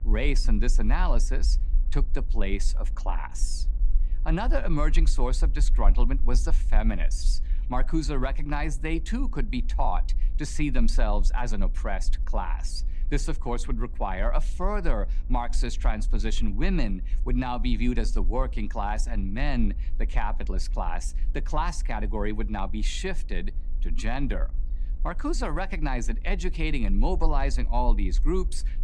Race, in this analysis, took the place of class. Another emerging source of disgruntlement was the feminists. Marcuse recognized they too could be taught to see themselves as an oppressed class. This, of course, would require a further Marxist transposition. Women would now be viewed as the working class and men the capitalist class. The class category would now be shifted to gender. Marcuse recognized that educating and mobilizing all these groups,